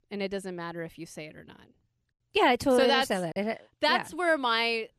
And it doesn't matter if you say it or not. Yeah, I totally so understand that. It, that's yeah. where my,